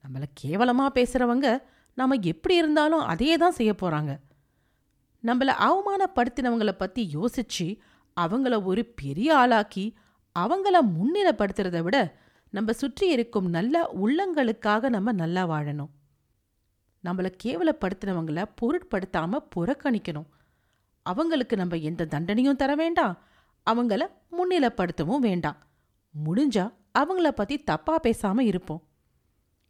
நம்மள கேவலமா பேசுறவங்க நம்ம எப்படி இருந்தாலும் அதையே தான் செய்ய போகிறாங்க நம்மளை அவமானப்படுத்தினவங்களை பத்தி யோசித்து அவங்கள ஒரு பெரிய ஆளாக்கி அவங்கள முன்னிலைப்படுத்துறதை விட நம்ம சுற்றி இருக்கும் நல்ல உள்ளங்களுக்காக நம்ம நல்லா வாழணும் நம்மளை கேவலப்படுத்தினவங்களை பொருட்படுத்தாமல் புறக்கணிக்கணும் அவங்களுக்கு நம்ம எந்த தண்டனையும் தர வேண்டாம் அவங்கள முன்னிலைப்படுத்தவும் வேண்டாம் முடிஞ்சால் அவங்கள பத்தி தப்பா பேசாம இருப்போம்